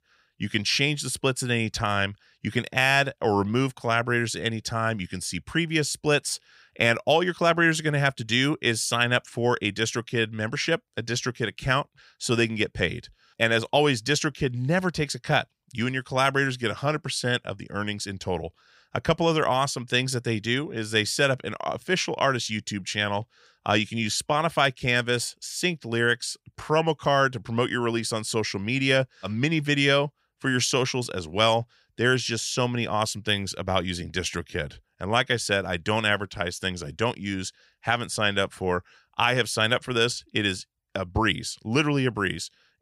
You can change the splits at any time. You can add or remove collaborators at any time. You can see previous splits. And all your collaborators are going to have to do is sign up for a DistroKid membership, a DistroKid account, so they can get paid. And as always, DistroKid never takes a cut. You and your collaborators get 100% of the earnings in total. A couple other awesome things that they do is they set up an official artist YouTube channel. Uh, you can use Spotify Canvas, synced lyrics, promo card to promote your release on social media, a mini video for your socials as well. There's just so many awesome things about using DistroKid. And like I said, I don't advertise things I don't use, haven't signed up for. I have signed up for this. It is a breeze, literally a breeze,